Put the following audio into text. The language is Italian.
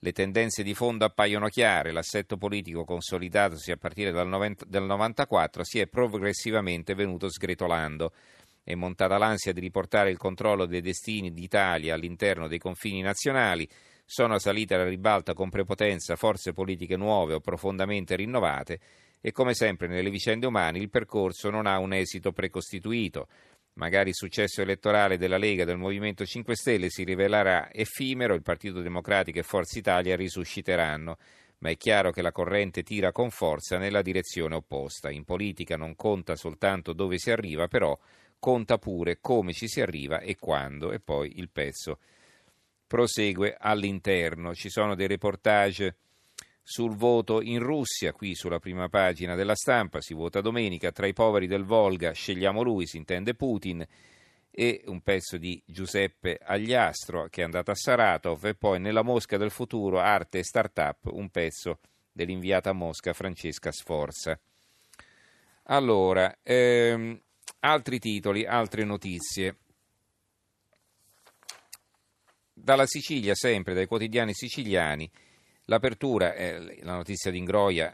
Le tendenze di fondo appaiono chiare. L'assetto politico consolidatosi a partire dal 1994 si è progressivamente venuto sgretolando. È montata l'ansia di riportare il controllo dei destini d'Italia all'interno dei confini nazionali. Sono salite alla ribalta con prepotenza forze politiche nuove o profondamente rinnovate e, come sempre, nelle vicende umane il percorso non ha un esito precostituito. Magari il successo elettorale della Lega del Movimento 5 Stelle si rivelerà effimero, il Partito Democratico e Forza Italia risusciteranno, ma è chiaro che la corrente tira con forza nella direzione opposta. In politica non conta soltanto dove si arriva, però conta pure come ci si arriva e quando, e poi il pezzo prosegue all'interno. Ci sono dei reportage sul voto in Russia, qui sulla prima pagina della stampa, si vota domenica. Tra i poveri del Volga, scegliamo lui, si intende Putin. E un pezzo di Giuseppe Agliastro che è andato a Saratov. E poi, nella Mosca del futuro, arte e startup, un pezzo dell'inviata a Mosca Francesca Sforza. Allora, ehm, altri titoli, altre notizie. Dalla Sicilia, sempre, dai quotidiani siciliani. L'apertura, è, eh, la notizia di Ingroia